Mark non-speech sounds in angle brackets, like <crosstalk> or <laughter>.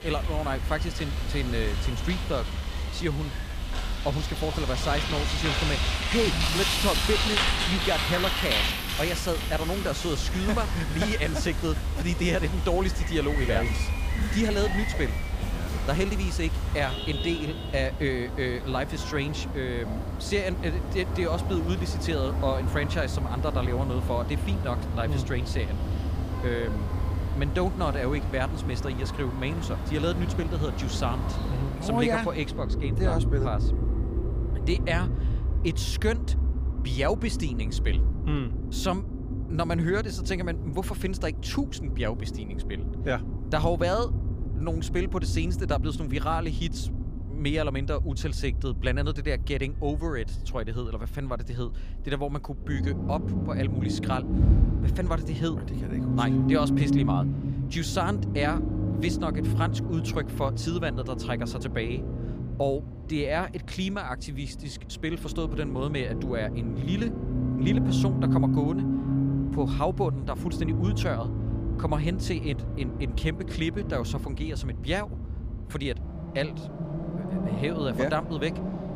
eller oh nej faktisk til en, til, en, øh, til en Street Thug siger hun og hun skal forestille sig at være 16 år så siger hun sådan noget med Hey let's talk business you got hella cash og jeg sad er der nogen der sad at skyde mig <laughs> lige i ansigtet fordi det her det er den dårligste dialog i jeg verden. Ikke. De har lavet et nyt spil Ja. Der heldigvis ikke er en del af øh, øh, Life is Strange øh, Serien, øh, det, det er også blevet udliciteret Og en franchise som andre der laver noget for Og det er fint nok Life mm. is Strange serien øh, Men Dontnod er jo ikke Verdensmester i at skrive manuser De har lavet et nyt spil der hedder Jusant mm-hmm. Som oh, ligger ja. på Xbox Game Pass Det er et skønt Bjergbestigningsspil mm. Som når man hører det så tænker man Hvorfor findes der ikke 1000 bjergbestigningsspil ja. Der har jo været nogle spil på det seneste, der er blevet sådan nogle virale hits, mere eller mindre utilsigtet. Blandt andet det der Getting Over It, tror jeg det hed, eller hvad fanden var det, det hed? Det der, hvor man kunne bygge op på alt mulig skrald. Hvad fanden var det, det hed? Nej, det kan jeg da ikke huske. Nej, det er også pisselig meget. Jusant er vist nok et fransk udtryk for tidvandet, der trækker sig tilbage. Og det er et klimaaktivistisk spil, forstået på den måde med, at du er en lille, en lille person, der kommer gående på havbunden, der er fuldstændig udtørret kommer hen til en, en, en kæmpe klippe, der jo så fungerer som et bjerg, fordi at alt havet øh, er fordampet ja. væk,